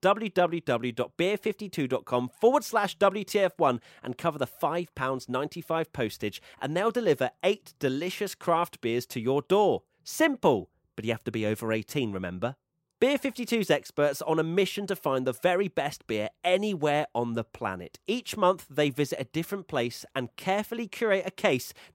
www.beer52.com forward slash WTF1 and cover the £5.95 postage, and they'll deliver eight delicious craft beers to your door. Simple, but you have to be over 18, remember? Beer 52's experts are on a mission to find the very best beer anywhere on the planet. Each month, they visit a different place and carefully curate a case